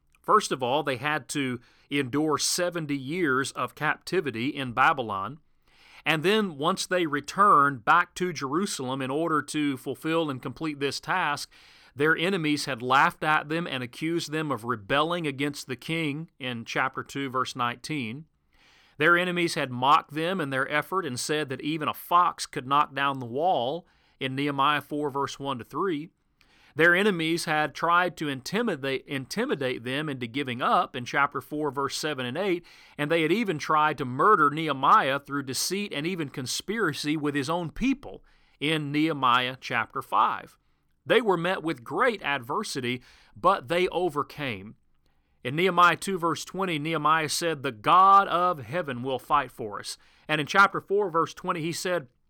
First of all, they had to endure 70 years of captivity in Babylon. And then, once they returned back to Jerusalem in order to fulfill and complete this task, their enemies had laughed at them and accused them of rebelling against the king in chapter 2, verse 19. Their enemies had mocked them in their effort and said that even a fox could knock down the wall in Nehemiah 4, verse 1 to 3. Their enemies had tried to intimidate, intimidate them into giving up in chapter 4, verse 7 and 8. And they had even tried to murder Nehemiah through deceit and even conspiracy with his own people in Nehemiah chapter 5. They were met with great adversity, but they overcame. In Nehemiah 2, verse 20, Nehemiah said, The God of heaven will fight for us. And in chapter 4, verse 20, he said,